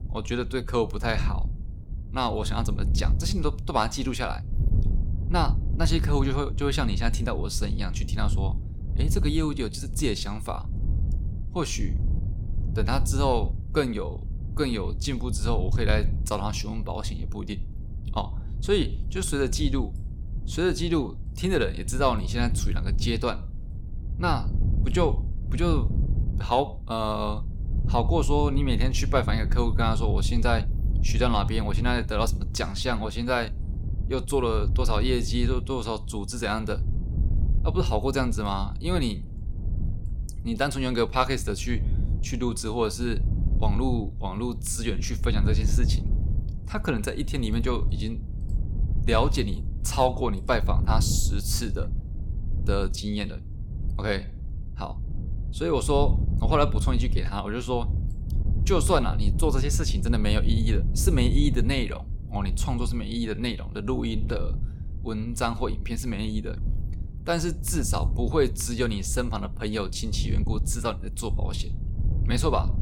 我觉得对客户不太好。那我想要怎么讲，这些你都都把它记录下来。那那些客户就会就会像你现在听到我的声音一样，去听到说，哎、欸，这个业务有就是自己的想法，或许等他之后更有。更有进步之后，我可以来找他询问保险也不一定哦，所以就随着记录，随着记录听的人也知道你现在处于哪个阶段，那不就不就好呃好过说你每天去拜访一个客户，跟他说我现在学到哪边，我现在得到什么奖项，我现在又做了多少业绩，做多少组织怎样的，那、啊、不是好过这样子吗？因为你你单纯用个 p a c k a g e 的去去录制或者是。网络网络资源去分享这件事情，他可能在一天里面就已经了解你超过你拜访他十次的的经验了。OK，好，所以我说，我后来补充一句给他，我就说，就算了、啊，你做这些事情真的没有意义的，是没意义的内容哦，你创作是没意义的内容的录音的文章或影片是没意义的，但是至少不会只有你身旁的朋友亲戚缘故知道你在做保险，没错吧？